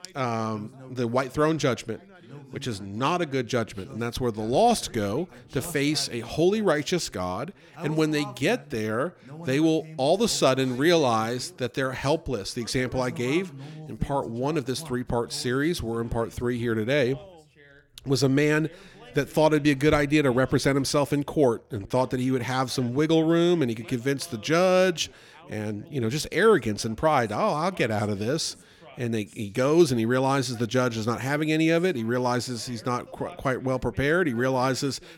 the white throne judgment, which is not a good judgment, and that's where the lost go to face a holy righteous god, and when they get there, they will all of a sudden realize that they're helpless. the example i gave in part one of this three-part series, we're in part three here today, was a man that thought it would be a good idea to represent himself in court and thought that he would have some wiggle room and he could convince the judge and you know just arrogance and pride oh I'll get out of this and he, he goes and he realizes the judge is not having any of it he realizes he's not qu- quite well prepared he realizes